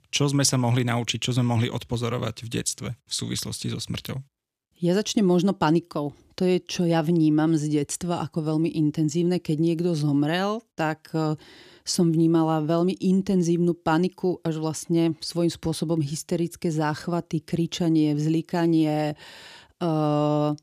Čo sme sa mohli naučiť, čo sme mohli odpozorovať v detstve v súvislosti so smrťou? Ja začnem možno panikou. To je, čo ja vnímam z detstva ako veľmi intenzívne. Keď niekto zomrel, tak som vnímala veľmi intenzívnu paniku až vlastne svojím spôsobom hysterické záchvaty, kričanie, vzlikanie,